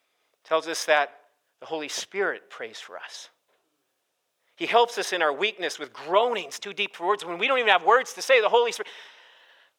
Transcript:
tells us that the Holy Spirit prays for us. He helps us in our weakness with groanings too deep for words when we don't even have words to say the Holy Spirit.